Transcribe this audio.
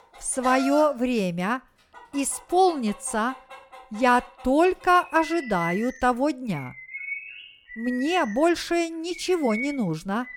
в свое время исполнится, я только ожидаю того дня. Мне больше ничего не нужно,